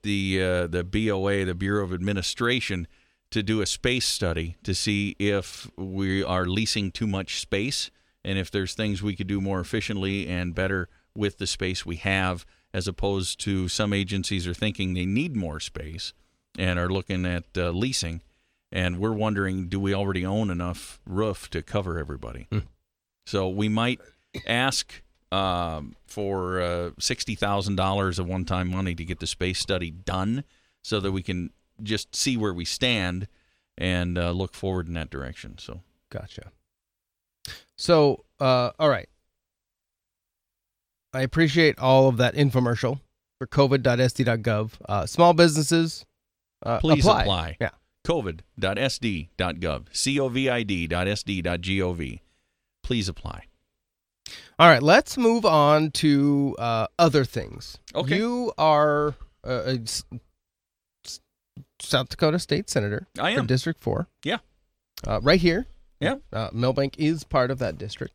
the, uh, the BOA, the Bureau of Administration, to do a space study to see if we are leasing too much space and if there's things we could do more efficiently and better with the space we have, as opposed to some agencies are thinking they need more space and are looking at uh, leasing. And we're wondering, do we already own enough roof to cover everybody? Hmm. So we might ask uh, for uh, sixty thousand dollars of one-time money to get the space study done, so that we can just see where we stand and uh, look forward in that direction. So, gotcha. So, uh, all right. I appreciate all of that infomercial for COVID. Uh, small businesses, uh, please apply. apply. Yeah covid.sd.gov c o v i d.sd.gov Please apply. All right, let's move on to uh, other things. Okay, you are uh, a S- S- S- South Dakota State Senator. I am for District Four. Yeah, uh, right here. Yeah, uh, Millbank is part of that